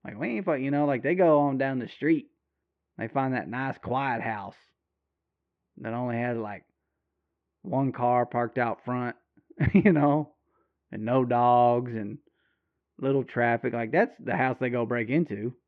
Like we ain't fuck, you know, like they go on down the street. They find that nice quiet house. That only has like one car parked out front, you know, and no dogs and little traffic. Like, that's the house they go break into.